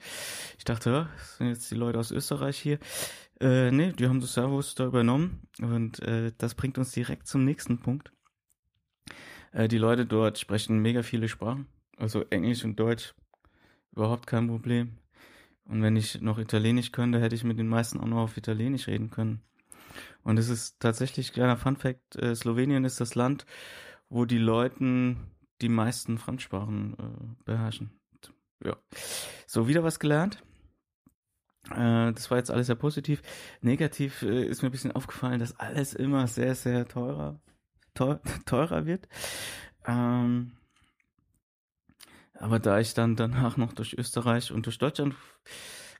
ich dachte, ja, das sind jetzt die Leute aus Österreich hier? Äh, ne, die haben das Servus da übernommen und äh, das bringt uns direkt zum nächsten Punkt. Die Leute dort sprechen mega viele Sprachen. Also Englisch und Deutsch. Überhaupt kein Problem. Und wenn ich noch Italienisch könnte, hätte ich mit den meisten auch noch auf Italienisch reden können. Und es ist tatsächlich ein kleiner Fun fact. Äh, Slowenien ist das Land, wo die Leute die meisten Fremdsprachen äh, beherrschen. Ja. So, wieder was gelernt. Äh, das war jetzt alles sehr positiv. Negativ äh, ist mir ein bisschen aufgefallen, dass alles immer sehr, sehr teurer teurer wird. Aber da ich dann danach noch durch Österreich und durch Deutschland